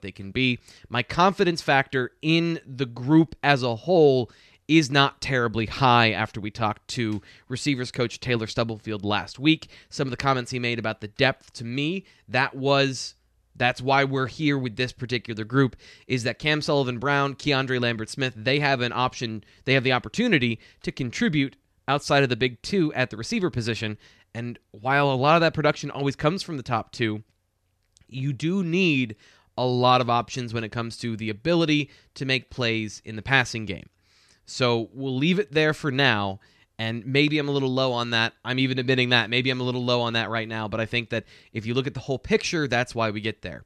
they can be. My confidence factor in the group as a whole is not terribly high after we talked to receivers coach Taylor Stubblefield last week. Some of the comments he made about the depth to me, that was. That's why we're here with this particular group is that Cam Sullivan Brown, Keandre Lambert, Smith, they have an option, they have the opportunity to contribute outside of the big 2 at the receiver position, and while a lot of that production always comes from the top 2, you do need a lot of options when it comes to the ability to make plays in the passing game. So, we'll leave it there for now. And maybe I'm a little low on that. I'm even admitting that. Maybe I'm a little low on that right now. But I think that if you look at the whole picture, that's why we get there.